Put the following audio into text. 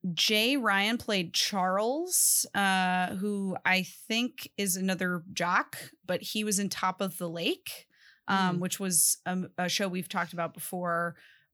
Jay Ryan played Charles, uh, who I think is another jock, but he was in *Top of the Lake*, um, mm. which was a, a show we've talked about before.